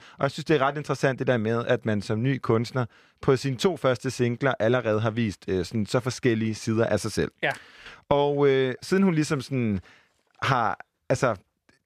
Og jeg synes, det er ret interessant det der med, at man som ny kunstner på sine to første singler, allerede har vist øh, sådan, så forskellige sider af sig selv. Yeah. Og øh, siden hun ligesom sådan har, altså